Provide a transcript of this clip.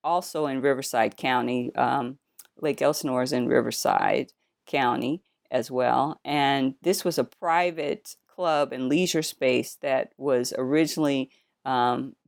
also in Riverside County. Um, Lake Elsinore is in Riverside County as well, and this was a private club and leisure space that was originally um,